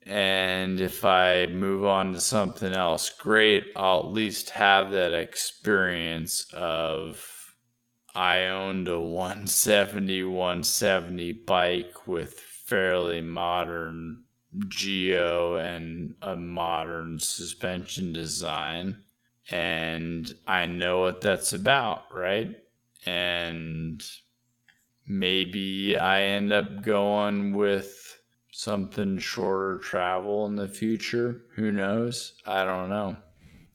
and if i move on to something else great i'll at least have that experience of i owned a 170 170 bike with fairly modern geo and a modern suspension design and i know what that's about right and maybe i end up going with something shorter travel in the future who knows i don't know